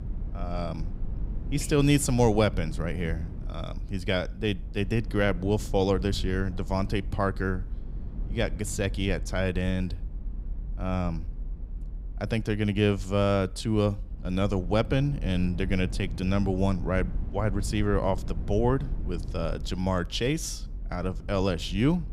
he still needs some more weapons right here. Um, he's got, they they did grab Wolf Fuller this year, Devontae Parker. You got Gasecki at tight end. Um, I think they're going to give uh, Tua another weapon, and they're going to take the number one wide receiver off the board with uh, Jamar Chase out of lsu